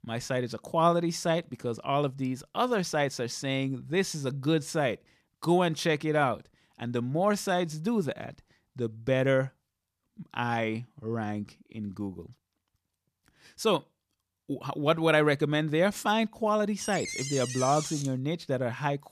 My site is a quality site because all of these other sites are saying this is a good site. Go and check it out. And the more sites do that, the better I rank in Google. So, what would I recommend there? Find quality sites. If there are blogs in your niche that are high